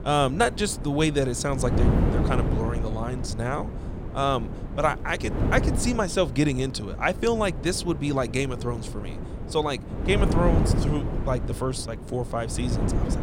um, not just the way that it sounds like they they're kind of blurring the lines now, um, but I, I could I could see myself getting into it. I feel like this would be like Game of Thrones for me. So like Game of Thrones through like the first like four or five seasons, I was